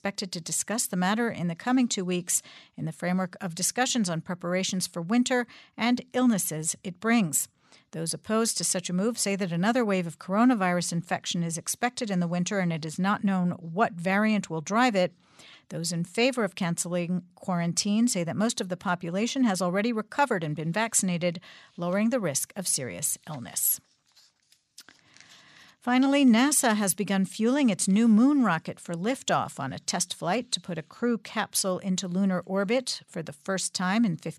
to discuss the matter in the coming two weeks in the framework of discussions on preparations for winter and illnesses it brings. Those opposed to such a move say that another wave of coronavirus infection is expected in the winter, and it is not known what variant will drive it. Those in favor of canceling quarantine say that most of the population has already recovered and been vaccinated, lowering the risk of serious illness. Finally, NASA has begun fueling its new moon rocket for liftoff on a test flight to put a crew capsule into lunar orbit for the first time in